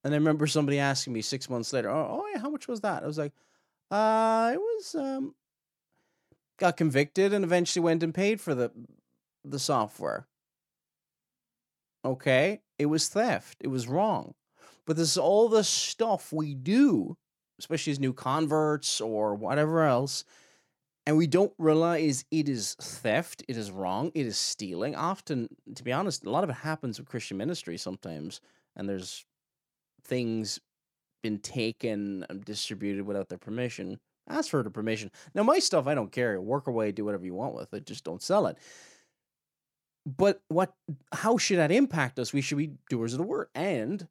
And I remember somebody asking me six months later, oh, oh yeah, how much was that? I was like, uh, I was um got convicted and eventually went and paid for the the software. Okay, it was theft, it was wrong. But this is all the stuff we do, especially as new converts or whatever else, and we don't realize it is theft, it is wrong, it is stealing. Often, to be honest, a lot of it happens with Christian ministry sometimes, and there's Things been taken and distributed without their permission. Ask for the permission now. My stuff, I don't care. Work away, do whatever you want with it. Just don't sell it. But what? How should that impact us? We should be doers of the word and